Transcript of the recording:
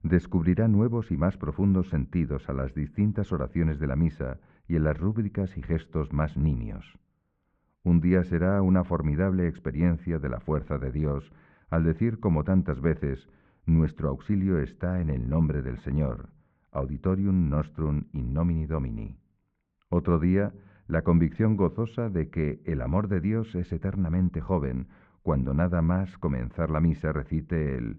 descubrirá nuevos y más profundos sentidos a las distintas oraciones de la misa y en las rúbricas y gestos más nimios un día será una formidable experiencia de la fuerza de Dios al decir como tantas veces, Nuestro auxilio está en el nombre del Señor, auditorium nostrum in nomini domini. Otro día, la convicción gozosa de que el amor de Dios es eternamente joven, cuando nada más comenzar la misa recite el,